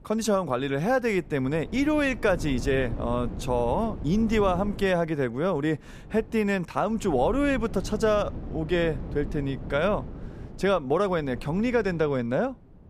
컨디션 관리를 해야 되기 때문에, 일요일까지 이제, 어, 저, 인디와 함께 하게 되고요. 우리 해띠는 다음 주 월요일부터 찾아오게 될 테니까요. 제가 뭐라고 했네요. 격리가 된다고 했나요?